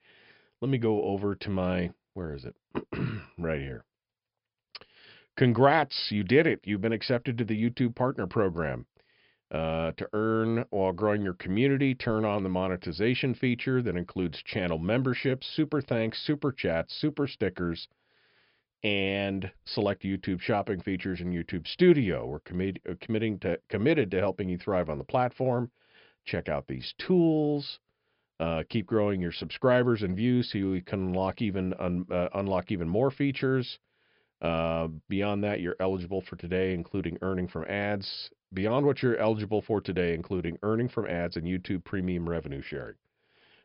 Let me go over to my where is it? right here. Congrats, you did it. You've been accepted to the YouTube Partner Program. Uh, to earn while growing your community, turn on the monetization feature that includes channel memberships, super thanks, super chats, super stickers, and select YouTube shopping features in YouTube Studio. We're com- committing to, committed to helping you thrive on the platform. Check out these tools. Uh, keep growing your subscribers and views so you can unlock even un- uh, unlock even more features. Uh, beyond that, you're eligible for today, including earning from ads. Beyond what you're eligible for today, including earning from ads and YouTube premium revenue sharing,